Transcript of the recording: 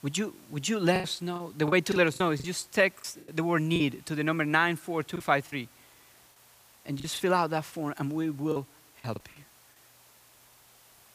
Would, you. would you let us know? The way to let us know is just text the word need to the number 94253 and just fill out that form and we will help you.